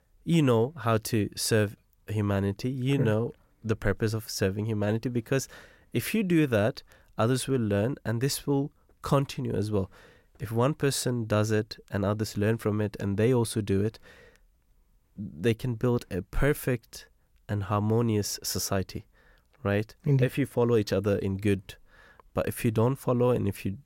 You know how to serve humanity. You good. know the purpose of serving humanity. Because if you do that others will learn and this will continue as well if one person does it and others learn from it and they also do it they can build a perfect and harmonious society right Indeed. if you follow each other in good but if you don't follow and if you